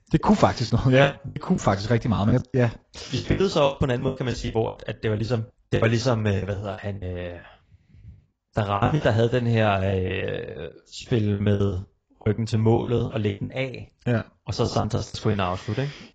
det kunne faktisk noget ja det kunne faktisk rigtig meget men jeg, ja vi spillede så også på en anden måde kan man sige hvor at, at det var ligesom det var ligesom øh, hvad hedder han øh, der Rami der havde den her øh, spil med ryggen til målet og lægge den af. Ja. Og så er Santos, der skulle ind og afslutte,